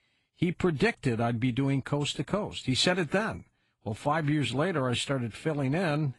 he predicted I'd be doing coast to coast. He said it then. Well, five years later, I started filling in,